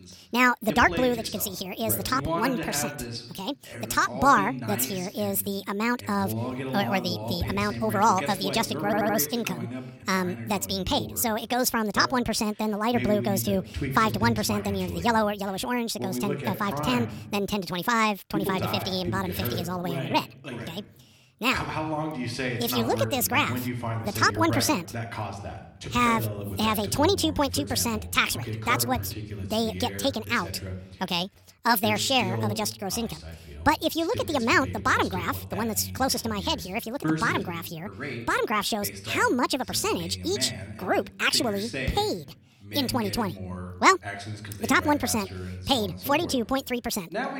Now the dark blue that you can see here is the top 1%, okay? The top bar that's here is the amount of, or, or the, the amount overall of the adjusted gross income. Um, that's being paid. So it goes from the top 1%, then the lighter blue goes to 5 to 1%, then you have the yellow or yellowish orange that goes 5 uh, to 10, then 10 to 25, 25 to 50, and bottom 50 is all the way on the red. Okay. Now, if you look at this graph, the top 1% have, have a 22.2% tax rate. That's what's they get taken out okay of their share of adjusted gross income. But if you look at the amount, the bottom graph, the one that's closest to my head here, if you look at the bottom graph here, the bottom graph shows how much of a percentage each group actually paid in 2020. Well, the top 1% paid